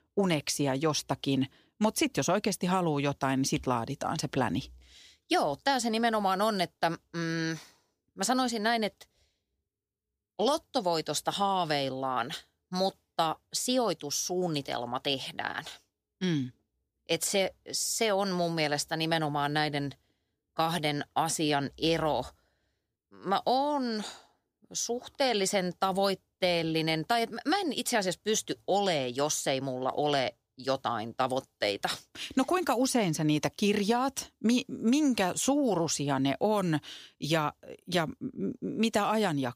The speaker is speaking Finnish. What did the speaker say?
uneksia jostakin. Mutta sitten jos oikeasti haluaa jotain, niin sitten laaditaan se pläni. Joo, tää se nimenomaan on, että mm, mä sanoisin näin, että lottovoitosta haaveillaan, mutta sijoitussuunnitelma tehdään. Mm. Et se, se, on mun mielestä nimenomaan näiden kahden asian ero. Mä oon suhteellisen tavoitteellinen, tai mä en itse asiassa pysty ole, jos ei mulla ole jotain tavoitteita. No kuinka usein sä niitä kirjaat? Mi, minkä suurusia ne on? Ja, ja mitä